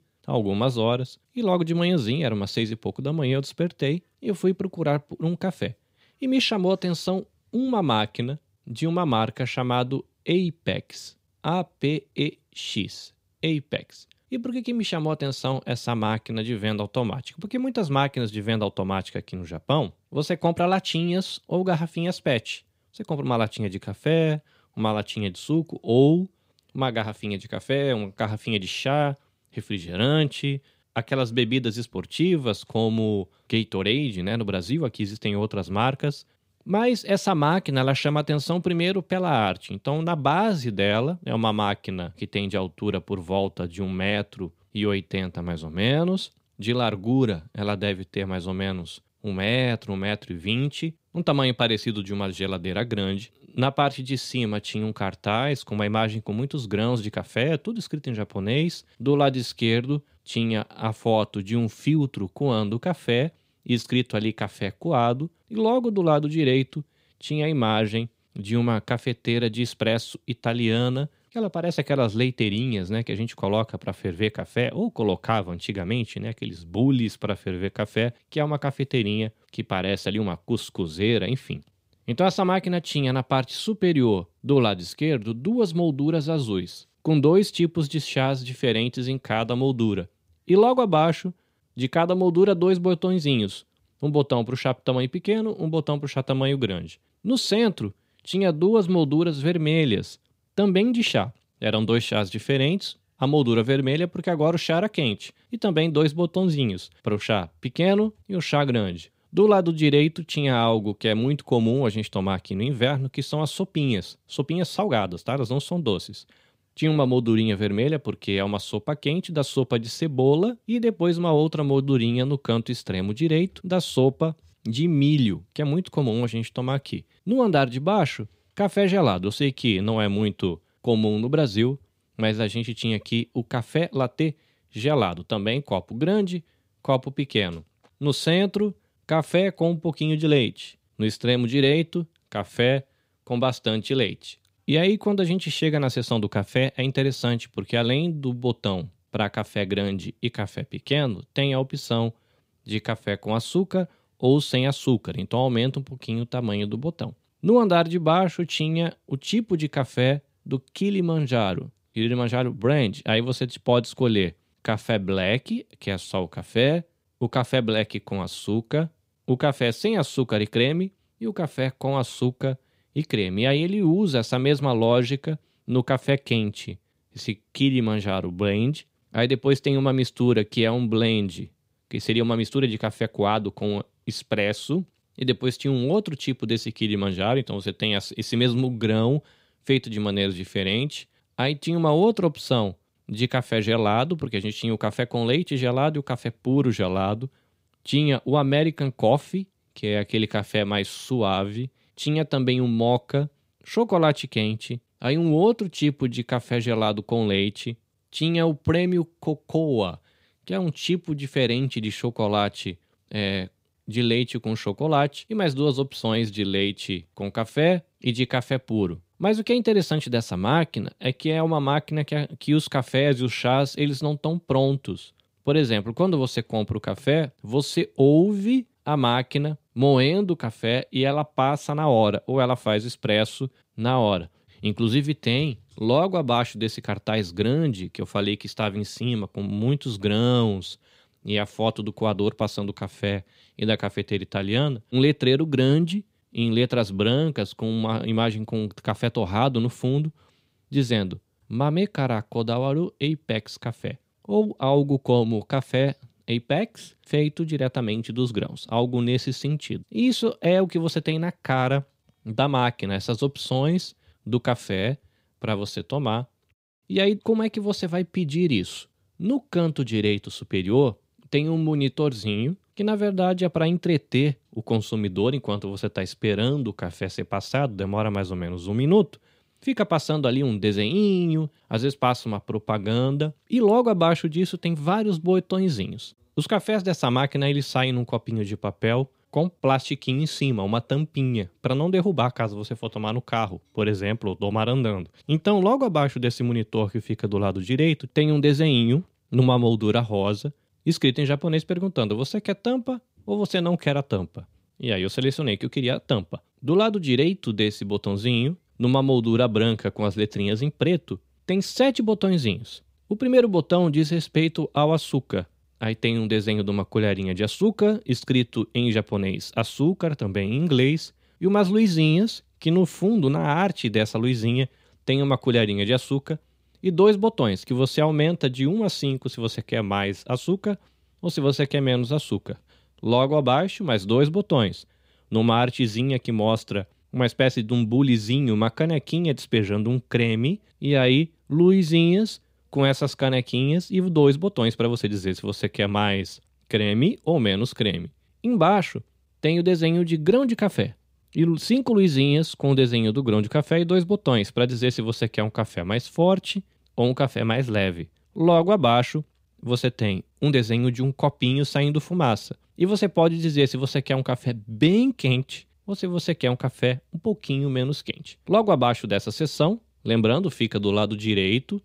algumas horas. E logo de manhãzinha, era umas seis e pouco da manhã, eu despertei e fui procurar por um café. E me chamou a atenção uma máquina de uma marca chamada Apex, A-P-E-X, Apex. E por que, que me chamou a atenção essa máquina de venda automática? Porque muitas máquinas de venda automática aqui no Japão, você compra latinhas ou garrafinhas pet. Você compra uma latinha de café, uma latinha de suco ou uma garrafinha de café, uma garrafinha de chá, refrigerante. Aquelas bebidas esportivas como Gatorade, né, no Brasil, aqui existem outras marcas. Mas essa máquina, ela chama atenção primeiro pela arte. Então, na base dela, é uma máquina que tem de altura por volta de 1,80m mais ou menos. De largura, ela deve ter mais ou menos 1m, 1,20m. Um tamanho parecido de uma geladeira grande. Na parte de cima, tinha um cartaz com uma imagem com muitos grãos de café, tudo escrito em japonês. Do lado esquerdo, tinha a foto de um filtro coando café. E escrito ali café coado, e logo do lado direito tinha a imagem de uma cafeteira de expresso italiana, que ela parece aquelas leiteirinhas, né, que a gente coloca para ferver café, ou colocava antigamente, né, aqueles bulis para ferver café, que é uma cafeteirinha que parece ali uma cuscuzeira, enfim. Então essa máquina tinha na parte superior do lado esquerdo duas molduras azuis, com dois tipos de chás diferentes em cada moldura, e logo abaixo, de cada moldura, dois botõezinhos. Um botão para o chá tamanho pequeno, um botão para o chá tamanho grande. No centro tinha duas molduras vermelhas, também de chá. Eram dois chás diferentes, a moldura vermelha, porque agora o chá era quente. E também dois botãozinhos, para o chá pequeno e o chá grande. Do lado direito tinha algo que é muito comum a gente tomar aqui no inverno que são as sopinhas sopinhas salgadas, tá? Elas não são doces. Tinha uma moldurinha vermelha porque é uma sopa quente da sopa de cebola e depois uma outra moldurinha no canto extremo direito da sopa de milho que é muito comum a gente tomar aqui. No andar de baixo, café gelado. Eu sei que não é muito comum no Brasil, mas a gente tinha aqui o café latte gelado também. Copo grande, copo pequeno. No centro, café com um pouquinho de leite. No extremo direito, café com bastante leite. E aí quando a gente chega na seção do café, é interessante porque além do botão para café grande e café pequeno, tem a opção de café com açúcar ou sem açúcar. Então aumenta um pouquinho o tamanho do botão. No andar de baixo tinha o tipo de café do Kilimanjaro, Kilimanjaro brand. Aí você pode escolher café black, que é só o café, o café black com açúcar, o café sem açúcar e creme e o café com açúcar. E creme. E aí ele usa essa mesma lógica no café quente, esse Kiri Manjaro Blend. Aí depois tem uma mistura que é um blend, que seria uma mistura de café coado com expresso E depois tinha um outro tipo desse Kiri Manjaro, então você tem esse mesmo grão feito de maneiras diferentes. Aí tinha uma outra opção de café gelado, porque a gente tinha o café com leite gelado e o café puro gelado. Tinha o American Coffee, que é aquele café mais suave. Tinha também o um moca, chocolate quente, aí um outro tipo de café gelado com leite. Tinha o prêmio Cocoa, que é um tipo diferente de chocolate é, de leite com chocolate, e mais duas opções de leite com café e de café puro. Mas o que é interessante dessa máquina é que é uma máquina que, é, que os cafés e os chás eles não estão prontos. Por exemplo, quando você compra o café, você ouve a máquina moendo o café e ela passa na hora, ou ela faz expresso na hora. Inclusive tem, logo abaixo desse cartaz grande, que eu falei que estava em cima, com muitos grãos e a foto do coador passando o café e da cafeteira italiana, um letreiro grande, em letras brancas, com uma imagem com café torrado no fundo, dizendo Mame e Apex Café, ou algo como Café... Apex feito diretamente dos grãos, algo nesse sentido. Isso é o que você tem na cara da máquina, essas opções do café para você tomar. E aí, como é que você vai pedir isso? No canto direito superior tem um monitorzinho que, na verdade, é para entreter o consumidor enquanto você está esperando o café ser passado demora mais ou menos um minuto. Fica passando ali um desenho, às vezes passa uma propaganda. E logo abaixo disso tem vários botãozinhos. Os cafés dessa máquina eles saem num copinho de papel com plastiquinho em cima, uma tampinha, para não derrubar caso você for tomar no carro, por exemplo, ou tomar andando. Então, logo abaixo desse monitor que fica do lado direito, tem um desenho numa moldura rosa, escrito em japonês, perguntando: Você quer tampa ou você não quer a tampa? E aí eu selecionei que eu queria a tampa. Do lado direito desse botãozinho. Numa moldura branca com as letrinhas em preto, tem sete botõezinhos. O primeiro botão diz respeito ao açúcar. Aí tem um desenho de uma colherinha de açúcar, escrito em japonês açúcar, também em inglês. E umas luzinhas, que no fundo, na arte dessa luzinha, tem uma colherinha de açúcar. E dois botões, que você aumenta de 1 a 5 se você quer mais açúcar ou se você quer menos açúcar. Logo abaixo, mais dois botões, numa artezinha que mostra. Uma espécie de um bulizinho, uma canequinha despejando um creme e aí luzinhas com essas canequinhas e dois botões para você dizer se você quer mais creme ou menos creme. Embaixo tem o desenho de grão de café. E cinco luzinhas com o desenho do grão de café e dois botões para dizer se você quer um café mais forte ou um café mais leve. Logo abaixo, você tem um desenho de um copinho saindo fumaça. E você pode dizer se você quer um café bem quente. Ou se você quer um café um pouquinho menos quente. Logo abaixo dessa seção, lembrando, fica do lado direito